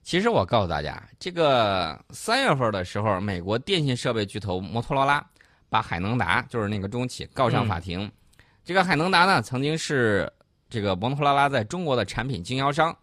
其实我告诉大家，这个三月份的时候，美国电信设备巨头摩托罗拉把海能达就是那个中企告上法庭、嗯。这个海能达呢，曾经是。这个摩托罗拉,拉在中国的产品经销商